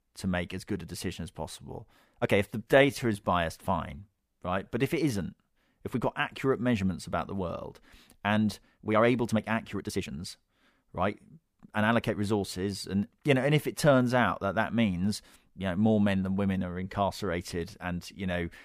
to make as good a decision as possible? Okay, if the data is biased, fine, right? But if it isn't, if we've got accurate measurements about the world, and we are able to make accurate decisions, right, and allocate resources, and you know, and if it turns out that that means you know more men than women are incarcerated, and you know,